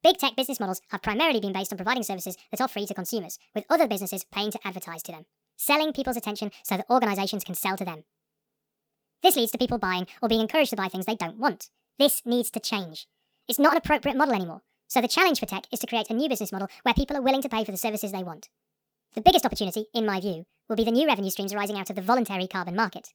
Big tech business models have primarily been based on providing services that are free to consumers, with other businesses paying to advertise to them, selling people's attention so that organizations can sell to them. This leads to people buying or being encouraged to buy things they don't want. This needs to change. It's not an appropriate model anymore. So, the challenge for tech is to create a new business model where people are willing to pay for the services they want. The biggest opportunity, in my view, will be the new revenue streams arising out of the voluntary carbon market.